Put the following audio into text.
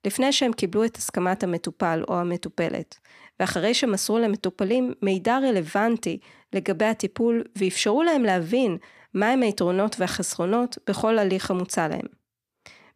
לפני שהם קיבלו את הסכמת המטופל או המטופלת ואחרי שמסרו למטופלים מידע רלוונטי לגבי הטיפול ואפשרו להם להבין מהם היתרונות והחסרונות בכל הליך המוצע להם.